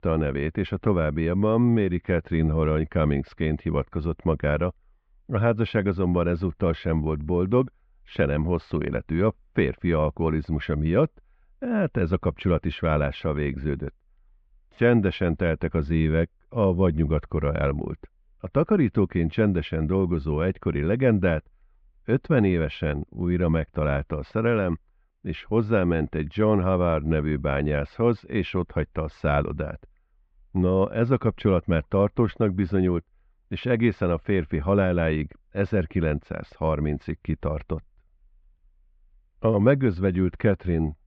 a nevét, és a további Mary Catherine Horony Cummingsként hivatkozott magára. A házasság azonban ezúttal sem volt boldog, se nem hosszú életű a férfi alkoholizmusa miatt, hát ez a kapcsolat is vállással végződött. Csendesen teltek az évek, a vadnyugatkora elmúlt. A takarítóként csendesen dolgozó egykori legendát 50 évesen újra megtalálta a szerelem, és hozzáment egy John Havard nevű bányászhoz, és ott hagyta a szállodát. Na, ez a kapcsolat már tartósnak bizonyult, és egészen a férfi haláláig 1930-ig kitartott. A megözvegyült Catherine,